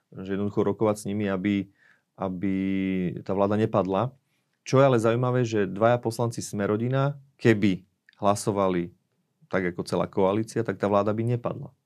že jednoducho rokovať s nimi, aby, aby tá vláda nepadla. Čo je ale zaujímavé, že dvaja poslanci sme rodina, keby hlasovali tak ako celá koalícia, tak tá vláda by nepadla.